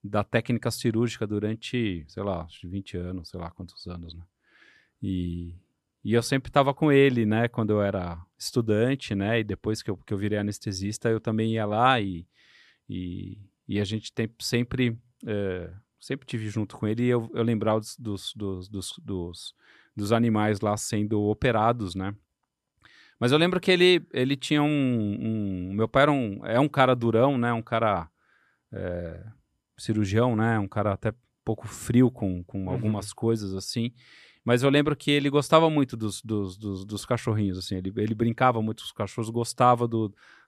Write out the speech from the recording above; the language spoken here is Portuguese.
Da técnica cirúrgica durante, sei lá, de 20 anos, sei lá quantos anos, né? E, e eu sempre estava com ele, né? Quando eu era estudante, né? E depois que eu, que eu virei anestesista, eu também ia lá e... e e a gente tem sempre é, sempre tive junto com ele e eu, eu lembrava dos, dos, dos, dos, dos, dos animais lá sendo operados né mas eu lembro que ele, ele tinha um, um meu pai era um, é um cara durão né um cara é, cirurgião né um cara até pouco frio com, com algumas uhum. coisas assim mas eu lembro que ele gostava muito dos, dos, dos, dos cachorrinhos assim ele, ele brincava muito com os cachorros gostava do,